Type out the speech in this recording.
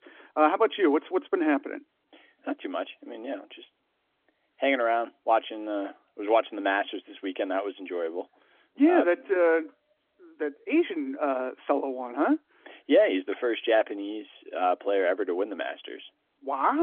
Uh, how about you? What's what's been happening? Not too much. I mean, you yeah, know, just hanging around, watching. I uh, was watching the Masters this weekend. That was enjoyable. Yeah, uh, that uh, that Asian uh, fellow won, huh? Yeah, he's the first Japanese uh, player ever to win the Masters.